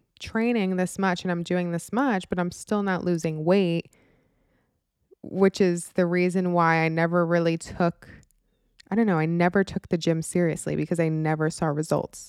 training this much and I'm doing this much, but I'm still not losing weight, which is the reason why I never really took. I don't know. I never took the gym seriously because I never saw results.